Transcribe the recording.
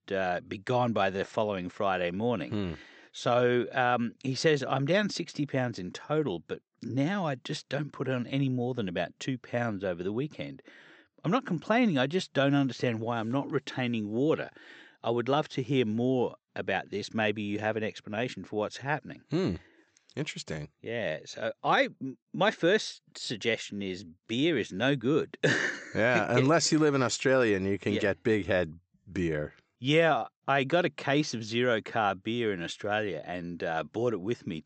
uh, be gone by the following Friday morning. Mm. So um, he says, I'm down 60 pounds in total, but now I just don't put on any more than about two pounds over the weekend. I'm not complaining, I just don't understand why I'm not retaining water. I would love to hear more about this. Maybe you have an explanation for what's happening. Mm. Interesting. Yeah. So, I, my first suggestion is beer is no good. yeah. Unless you live in Australia and you can yeah. get big head beer. Yeah. I got a case of zero car beer in Australia and uh, brought it with me